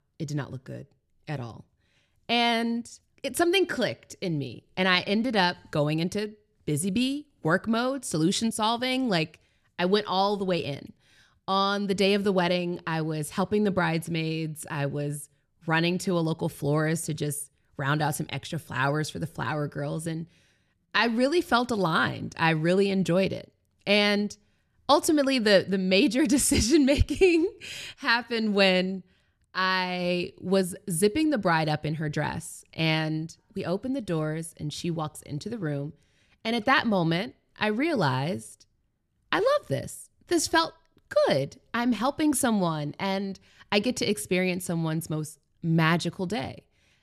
It did not look good at all, and it, something clicked in me, and I ended up going into busy bee work mode, solution solving. Like I went all the way in. On the day of the wedding, I was helping the bridesmaids. I was running to a local florist to just round out some extra flowers for the flower girls and I really felt aligned. I really enjoyed it. And ultimately the the major decision making happened when I was zipping the bride up in her dress and we opened the doors and she walks into the room and at that moment I realized I love this. This felt good i'm helping someone and i get to experience someone's most magical day